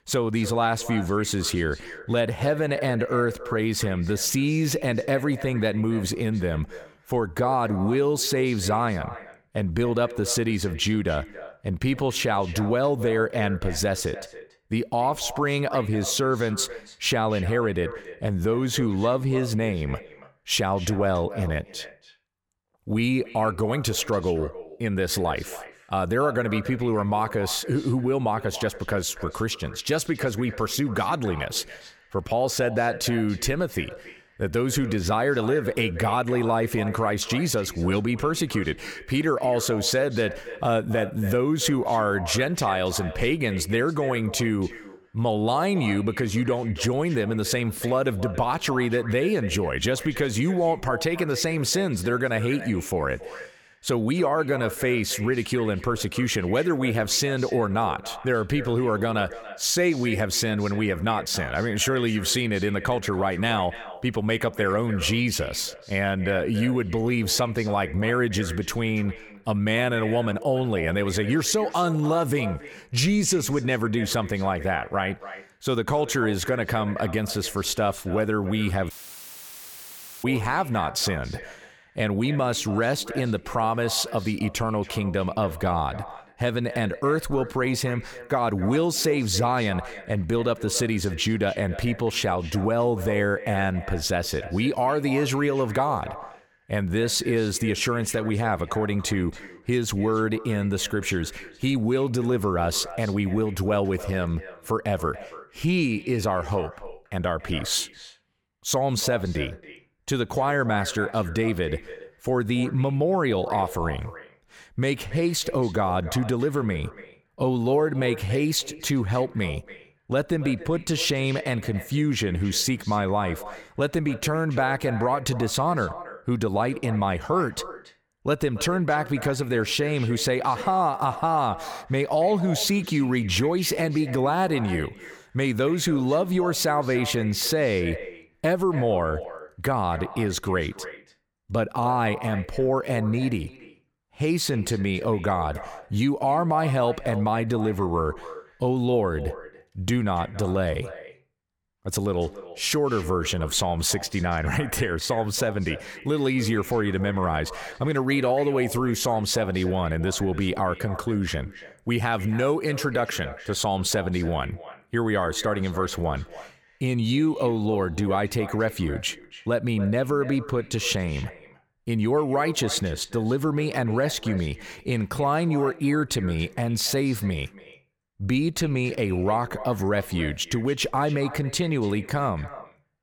so these last few verses here let heaven and earth praise him the seas and everything that moves in them for god will save zion and build up the cities of judah and people shall dwell there and possess it the offspring of his servants shall inherit it and those who love his name shall dwell in it. We are going to struggle in this life. Uh, there are going to be people who are mock us, who, who will mock us, just because we're Christians, just because we pursue godliness. For Paul said that to Timothy, that those who desire to live a godly life in Christ Jesus will be persecuted. Peter also said that uh, that those who are Gentiles and pagans, they're going to. Malign you because you don't join them in the same flood of debauchery that they enjoy. Just because you won't partake in the same sins, they're going to hate you for it. So we are going to face ridicule and persecution, whether we have sinned or not. There are people who are going to say we have sinned when we have not sinned. I mean, surely you've seen it in the culture right now. People make up their own Jesus, and uh, you would believe something like marriage is between a man and a woman only. And they would say, You're so unloving. Jesus would never do something like that, right? So the culture is going to come against us for stuff, whether we have we have not sinned. And we must rest in the promise of the eternal kingdom of God. Heaven and earth will praise him God will save Zion and build up the cities of Judah and people shall dwell there and possess it We are the Israel of God and this is the assurance that we have according to his word in the scriptures He will deliver us and we will dwell with him forever He is our hope and our peace Psalm 70 To the choir master of David for the memorial offering Make haste, O God, to deliver me. O Lord, make haste to help me. Let them be put to shame and confusion who seek my life. Let them be turned back and brought to dishonor who delight in my hurt. Let them turn back because of their shame who say, Aha, aha, may all who seek you rejoice and be glad in you. May those who love your salvation say, Evermore, God is great. But I am poor and needy. Hasten to me, O God. You are my help and my deliverer. O Lord, do not delay. That's a little shorter version of Psalm 69 right there. Psalm 70, a little easier for you to memorize. I'm going to read all the way through Psalm 71, and this will be our conclusion. We have no introduction to Psalm 71. Here we are, starting in verse 1. In you, O Lord, do I take refuge. Let me never be put to shame. In your righteousness, deliver me and rescue me. Incline your ear to me and save me. Be to me a rock of refuge, to which I may continually come.